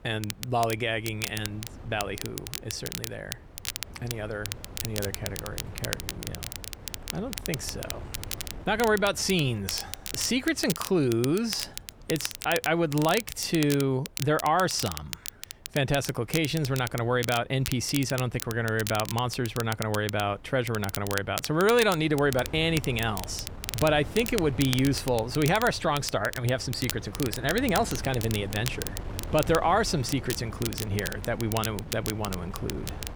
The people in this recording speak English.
and lollygagging and ballyhoo is certainly there. Any other any other category? You know, I don't think so. Not gonna worry about scenes, secrets and clues. It's I, I would like to. There are some. Fantastic locations, we're not gonna worry about NPCs. I don't think we're gonna worry about monsters, we're not gonna worry about treasure, we're not gonna worry about. So we really don't need to worry about anything else. But I think it would be useful. So we have our strong start and we have some secrets and clues. And everything else is kind of in the adventure. But there are some secrets and clues in here that we want to that we want to include.